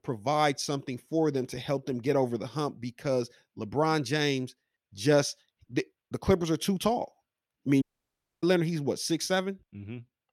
provide something for them to help them get over the hump because LeBron James just the, the Clippers are too tall. I mean, Kawhi Leonard, he's what 6-7? Mm-hmm.